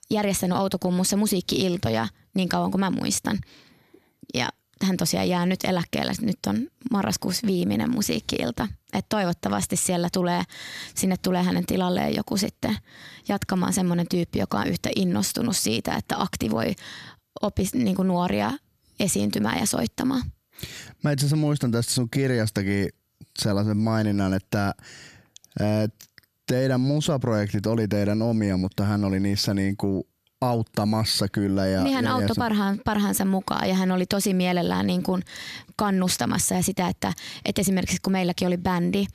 järjestänyt autokummussa musiikkiiltoja niin kauan kuin mä muistan. Ja hän tosiaan jää nyt eläkkeelle, että nyt on marraskuus viimeinen musiikkiilta. Et toivottavasti siellä tulee, sinne tulee hänen tilalle joku sitten jatkamaan semmoinen tyyppi, joka on yhtä innostunut siitä, että aktivoi Opis, niin kuin nuoria esiintymään ja soittamaan. Mä itse asiassa muistan tästä sun kirjastakin sellaisen maininnan, että ä, teidän musaprojektit oli teidän omia, mutta hän oli niissä niin kuin auttamassa kyllä. Ja, niin hän ja auttoi ja sen... parhaan, parhaansa mukaan ja hän oli tosi mielellään niin kuin kannustamassa ja sitä, että, että esimerkiksi kun meilläkin oli bändi,